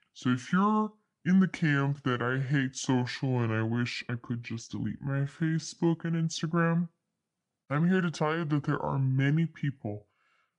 So if you're in the camp that I hate social and I wish I could just delete my Facebook and Instagram, I'm here to tell you that there are many people